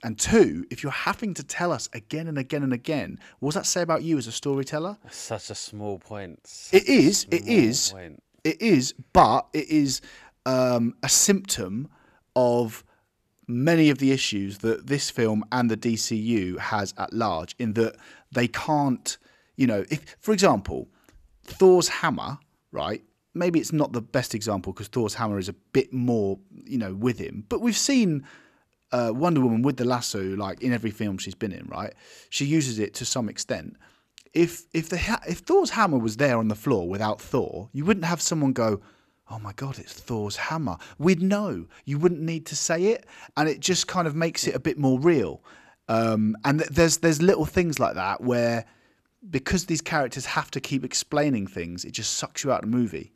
and two, if you're having to tell us again and again and again, what does that say about you as a storyteller? Such a small point. Such it is. It is. Point. It is. But it is um, a symptom of many of the issues that this film and the dcu has at large in that they can't you know if for example thor's hammer right maybe it's not the best example because thor's hammer is a bit more you know with him but we've seen uh, wonder woman with the lasso like in every film she's been in right she uses it to some extent if if the ha- if thor's hammer was there on the floor without thor you wouldn't have someone go Oh my God! It's Thor's hammer. We'd know. You wouldn't need to say it, and it just kind of makes it a bit more real. Um, and th- there's there's little things like that where because these characters have to keep explaining things, it just sucks you out of the movie.